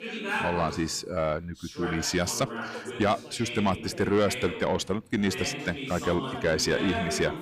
Ollaan siis nykytunisiassa ja systemaattisesti ryöstänyt ja ostanutkin niistä sitten kaiken ihmisiä.